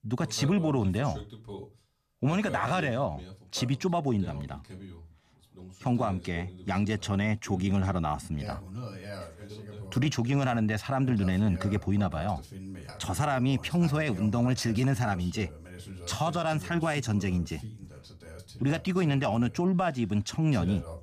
누가 집을 보러 온대요. 어머니가 나가래요. 집이 좁아 보인답니다. 형과 함께 양재천에 조깅을 하러 나왔습니다. 둘이 조깅을 하는데 사람들 눈에는 그게 보이나 봐요. 저 사람이 평소에 운동을 즐기는 사람인지 처절한 살과의 전쟁인지 우리가 뛰고 있는데 어느 쫄바지 입은 청년이